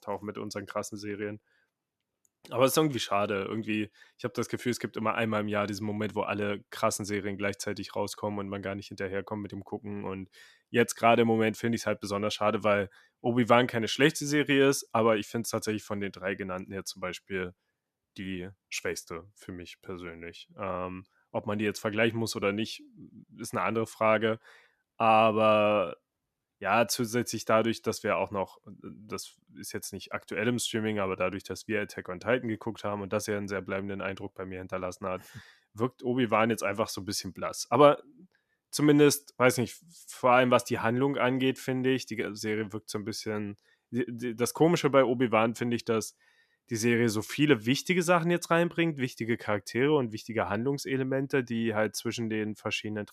mit unseren krassen Serien. Aber es ist irgendwie schade. Irgendwie, ich habe das Gefühl, es gibt immer einmal im Jahr diesen Moment, wo alle krassen Serien gleichzeitig rauskommen und man gar nicht hinterherkommt mit dem Gucken. Und jetzt gerade im Moment finde ich es halt besonders schade, weil Obi-Wan keine schlechte Serie ist. Aber ich finde es tatsächlich von den drei genannten her zum Beispiel die schwächste für mich persönlich. Ähm, ob man die jetzt vergleichen muss oder nicht, ist eine andere Frage. Aber. Ja, zusätzlich dadurch, dass wir auch noch, das ist jetzt nicht aktuell im Streaming, aber dadurch, dass wir Attack on Titan geguckt haben und dass er ja einen sehr bleibenden Eindruck bei mir hinterlassen hat, wirkt Obi Wan jetzt einfach so ein bisschen blass. Aber zumindest, weiß nicht, vor allem was die Handlung angeht, finde ich, die Serie wirkt so ein bisschen. Das Komische bei Obi Wan, finde ich, dass die Serie so viele wichtige Sachen jetzt reinbringt, wichtige Charaktere und wichtige Handlungselemente, die halt zwischen den verschiedenen